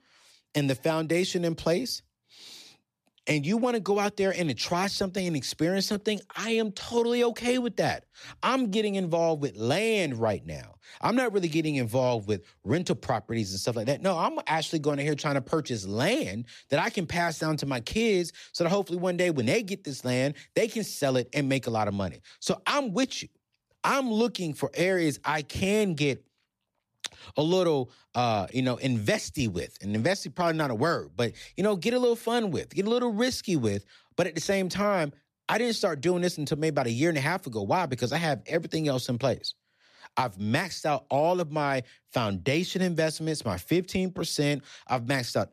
and the foundation in place, and you want to go out there and try something and experience something, I am totally okay with that. I'm getting involved with land right now. I'm not really getting involved with rental properties and stuff like that. No, I'm actually going to here trying to purchase land that I can pass down to my kids so that hopefully one day when they get this land, they can sell it and make a lot of money. So I'm with you. I'm looking for areas I can get. A little, uh, you know, investy with, and investy probably not a word, but you know, get a little fun with, get a little risky with. But at the same time, I didn't start doing this until maybe about a year and a half ago. Why? Because I have everything else in place. I've maxed out all of my foundation investments, my fifteen percent. I've maxed out